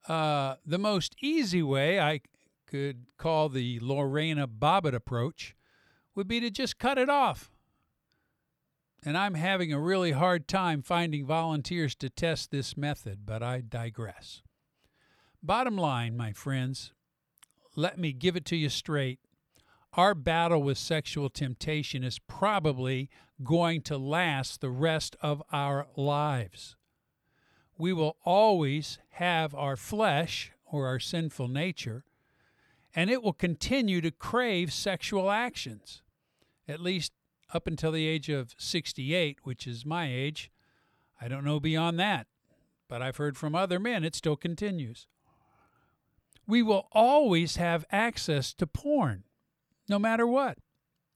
the most easy way I could call the Lorena Bobbitt approach would be to just cut it off. And I'm having a really hard time finding volunteers to test this method, but I digress. Bottom line, my friends, let me give it to you straight our battle with sexual temptation is probably going to last the rest of our lives. We will always have our flesh or our sinful nature, and it will continue to crave sexual actions, at least. Up until the age of 68, which is my age. I don't know beyond that, but I've heard from other men it still continues. We will always have access to porn, no matter what.